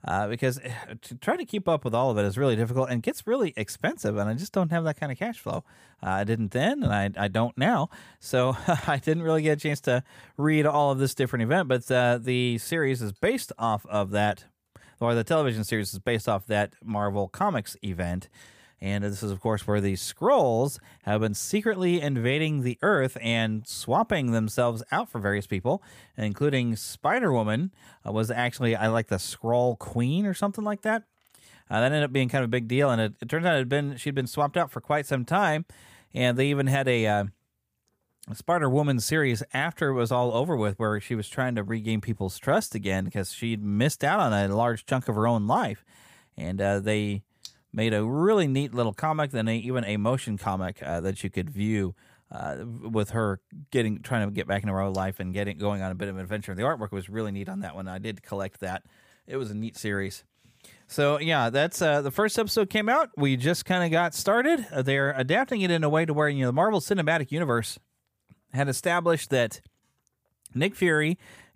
Uh, Because to try to keep up with all of it is really difficult and gets really expensive, and I just don't have that kind of cash flow. Uh, I didn't then, and I I don't now. So I didn't really get a chance to read all of this different event, but uh, the series is based off of that, or the television series is based off that Marvel Comics event. And this is, of course, where the scrolls have been secretly invading the Earth and swapping themselves out for various people, including Spider Woman. Uh, was actually I like the Scroll Queen or something like that? Uh, that ended up being kind of a big deal. And it, it turns out had been she'd been swapped out for quite some time. And they even had a uh, Spider Woman series after it was all over with, where she was trying to regain people's trust again because she'd missed out on a large chunk of her own life. And uh, they. Made a really neat little comic, then even a motion comic uh, that you could view uh, with her getting trying to get back into her own life and getting going on a bit of an adventure. The artwork was really neat on that one. I did collect that; it was a neat series. So, yeah, that's uh, the first episode came out. We just kind of got started. They're adapting it in a way to where you know, the Marvel Cinematic Universe had established that Nick Fury